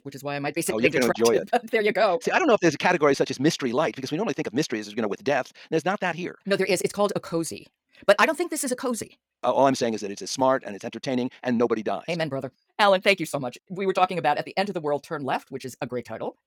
which is why I might be suggesting Oh, you're going enjoy it. There you go. See, I don't know if there's a category such as mystery light, because we normally think of mysteries as, you know, with death. There's not that here. No, there is. It's called a cozy. But I don't think this is a cozy. Uh, all I'm saying is that it's a smart and it's entertaining and nobody dies. Amen, brother. Alan, thank you so much. We were talking about At the End of the World, Turn Left, which is a great title.